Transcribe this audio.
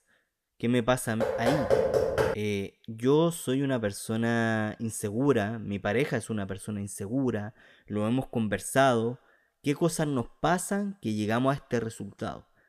¿Qué me pasa ahí? Eh, yo soy una persona insegura, mi pareja es una persona insegura, lo hemos conversado. ¿Qué cosas nos pasan que llegamos a este resultado?